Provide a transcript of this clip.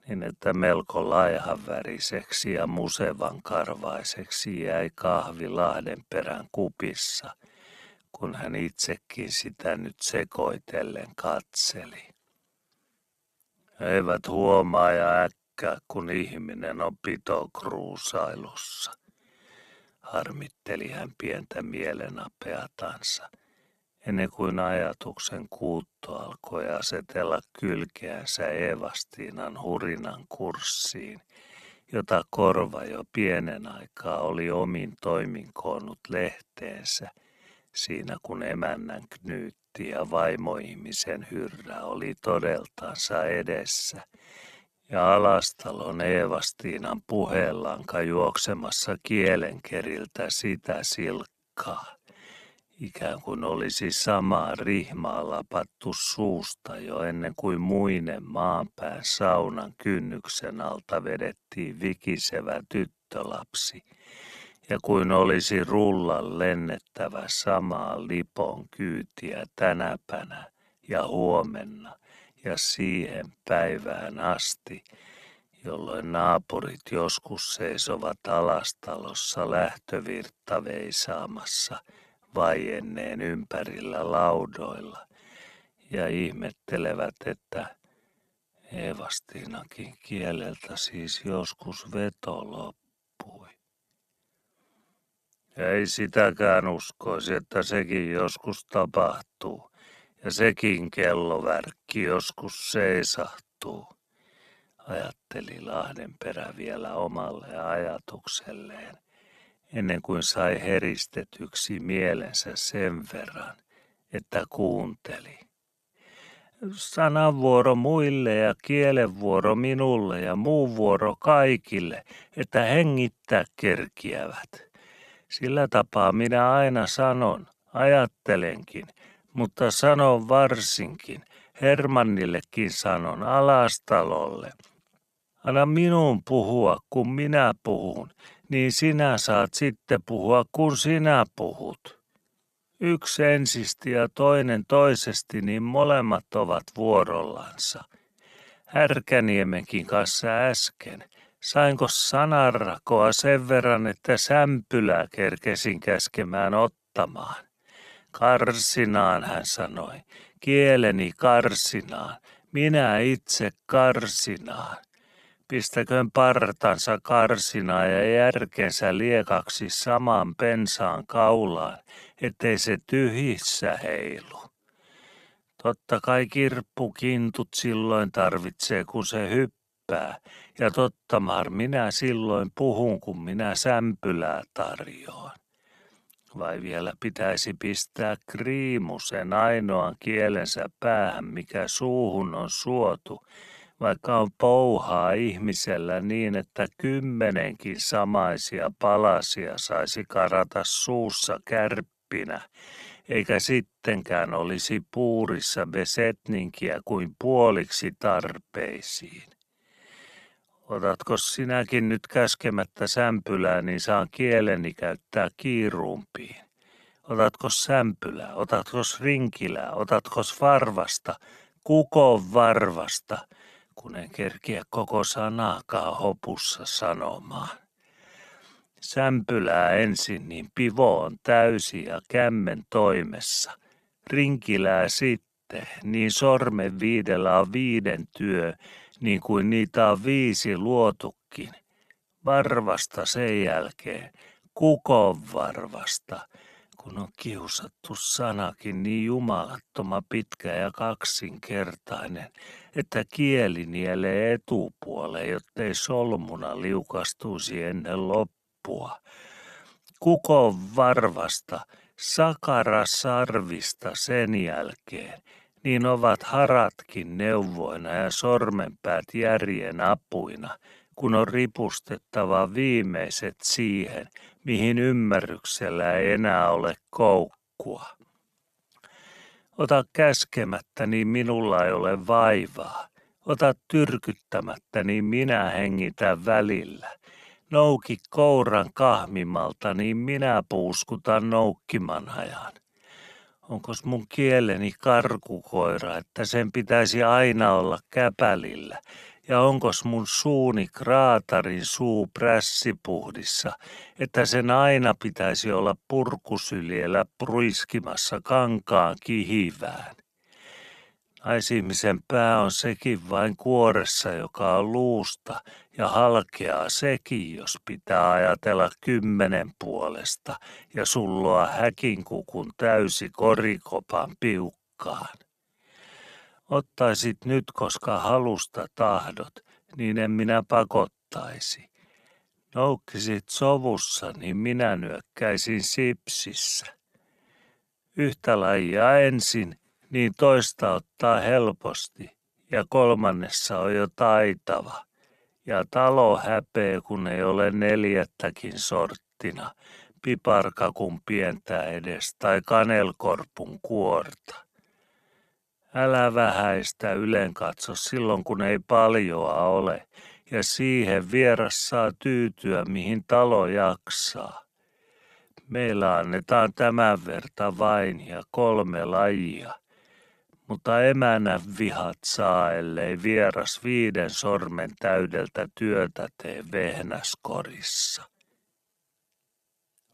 niin että melko laihanväriseksi ja musevan karvaiseksi jäi kahvi lahden perän kupissa, kun hän itsekin sitä nyt sekoitellen katseli. He eivät huomaa ja äkkää, kun ihminen on pitokruusailussa, harmitteli hän pientä mielenapeatansa, ennen kuin ajatuksen kuutto alkoi asetella kylkeänsä Eevastiinan hurinan kurssiin, jota korva jo pienen aikaa oli omin toiminkoonnut lehteensä, siinä kun emännän knyytti ja vaimoihmisen hyrrä oli todellansa edessä, ja alastalon Eevastiinan puheellaanka juoksemassa kielenkeriltä sitä silkkaa, ikään kuin olisi samaa rihmaa lapattu suusta jo ennen kuin muinen maanpään saunan kynnyksen alta vedettiin vikisevä tyttölapsi, ja kuin olisi rullan lennettävä samaa lipon kyytiä tänäpänä ja huomenna ja siihen päivään asti, jolloin naapurit joskus seisovat alastalossa lähtövirtta veisaamassa vajenneen ympärillä laudoilla, ja ihmettelevät, että Eevastinakin kieleltä siis joskus loppuu. Ja ei sitäkään uskoisi, että sekin joskus tapahtuu ja sekin kellovärkki joskus seisahtuu, ajatteli Lahden perä vielä omalle ajatukselleen, ennen kuin sai heristetyksi mielensä sen verran, että kuunteli. Sananvuoro muille ja kielenvuoro minulle ja muu vuoro kaikille, että hengittää kerkiävät. Sillä tapaa minä aina sanon, ajattelenkin, mutta sanon varsinkin, Hermannillekin sanon, alastalolle. Anna minun puhua, kun minä puhun, niin sinä saat sitten puhua, kun sinä puhut. Yksi ensisti ja toinen toisesti, niin molemmat ovat vuorollansa. Härkäniemenkin kanssa äsken. Sainko sanarakoa sen verran, että sämpylää kerkesin käskemään ottamaan? Karsinaan, hän sanoi. Kieleni karsinaan. Minä itse karsinaan. Pistäköön partansa karsinaan ja järkensä liekaksi samaan pensaan kaulaan, ettei se tyhissä heilu. Totta kai kirppukintut silloin tarvitsee, kun se hyppää. Ja tottamar minä silloin puhun, kun minä sämpylää tarjoan. Vai vielä pitäisi pistää kriimusen ainoan kielensä päähän, mikä suuhun on suotu, vaikka on pouhaa ihmisellä niin, että kymmenenkin samaisia palasia saisi karata suussa kärppinä, eikä sittenkään olisi puurissa besetninkiä kuin puoliksi tarpeisiin. Otatko sinäkin nyt käskemättä sämpylää, niin saan kieleni käyttää kiirumpiin? Otatko sämpylää, otatko rinkilää, otatko varvasta, kuko on varvasta, kun en kerkiä koko sanaakaan hopussa sanomaan. Sämpylää ensin, niin pivo on täysi ja kämmen toimessa. Rinkilää sitten, niin sormen viidellä on viiden työ, niin kuin niitä on viisi luotukin. Varvasta sen jälkeen, kukon varvasta, kun on kiusattu sanakin niin jumalattoma pitkä ja kaksinkertainen, että kieli nielee etupuoleen, jottei solmuna liukastuisi ennen loppua. Kukon varvasta, sakara sarvista sen jälkeen, niin ovat haratkin neuvoina ja sormenpäät järjen apuina, kun on ripustettava viimeiset siihen, mihin ymmärryksellä ei enää ole koukkua. Ota käskemättä, niin minulla ei ole vaivaa. Ota tyrkyttämättä, niin minä hengitän välillä. Nouki kouran kahmimalta, niin minä puuskutan noukkiman ajan. Onkos mun kieleni karkukoira, että sen pitäisi aina olla käpälillä? Ja onkos mun suuni kraatarin suu prässipuhdissa, että sen aina pitäisi olla purkusyliellä pruiskimassa kankaan kihivään? Naisimisen pää on sekin vain kuoressa, joka on luusta, ja halkeaa sekin, jos pitää ajatella kymmenen puolesta ja sulloa häkinkukun täysi korikopan piukkaan. Ottaisit nyt, koska halusta tahdot, niin en minä pakottaisi. Noukkisit sovussa, niin minä nyökkäisin sipsissä. Yhtä lajia ensin, niin toista ottaa helposti, ja kolmannessa on jo taitava. Ja talo häpeä, kun ei ole neljättäkin sorttina, piparka kun pientää edes, tai kanelkorpun kuorta. Älä vähäistä ylen katso silloin, kun ei paljoa ole, ja siihen vieras saa tyytyä, mihin talo jaksaa. Meillä annetaan tämän verta vain ja kolme lajia, mutta emänä vihat saa, ellei vieras viiden sormen täydeltä työtä tee vehnäskorissa.